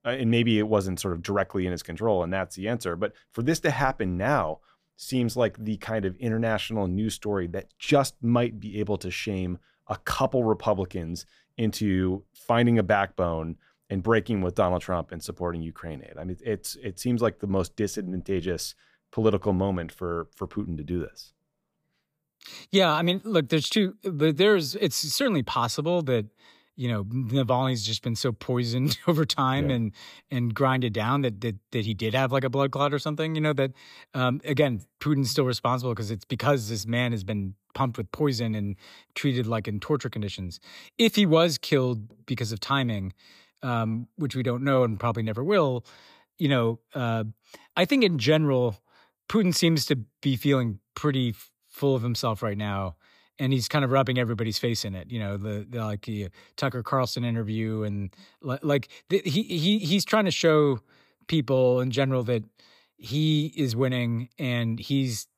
uh, and maybe it wasn't sort of directly in his control and that's the answer but for this to happen now seems like the kind of international news story that just might be able to shame a couple republicans into finding a backbone and breaking with Donald Trump and supporting Ukraine aid i mean it's it seems like the most disadvantageous political moment for for putin to do this yeah, I mean, look. There's two, but there's it's certainly possible that you know Navalny's just been so poisoned over time yeah. and and grinded down that that that he did have like a blood clot or something. You know that um, again, Putin's still responsible because it's because this man has been pumped with poison and treated like in torture conditions. If he was killed because of timing, um, which we don't know and probably never will, you know, uh, I think in general, Putin seems to be feeling pretty. F- full of himself right now and he's kind of rubbing everybody's face in it you know the, the like uh, Tucker Carlson interview and li- like the, he he he's trying to show people in general that he is winning and he's